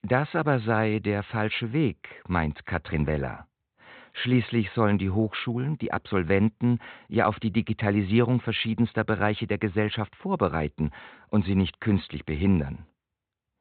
Das aber sei der falsche Weg, meint Katrin Weller. Schließlich sollen die Hochschulen die Absolventen ja auf die Digitalisierung verschiedenster Bereiche der Gesellschaft vorbereiten und sie nicht künstlich behindern.